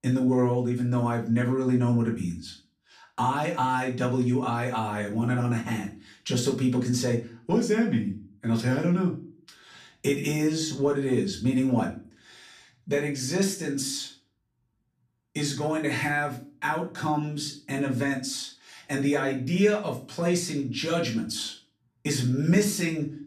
in the world, even though I've never really known what it means. I I W I I, I want it on a hat just so people can say, What does that mean? And I'll say, I don't know. It is what it is, meaning what? That existence is going to have outcomes and events. And the idea of placing judgments. Is missing